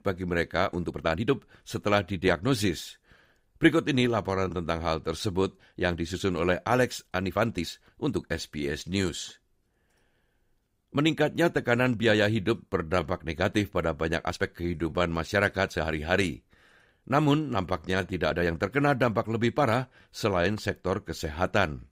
bagi mereka untuk bertahan hidup setelah didiagnosis. Berikut ini laporan tentang hal tersebut yang disusun oleh Alex Anifantis untuk SBS News. Meningkatnya tekanan biaya hidup berdampak negatif pada banyak aspek kehidupan masyarakat sehari-hari. Namun nampaknya tidak ada yang terkena dampak lebih parah selain sektor kesehatan.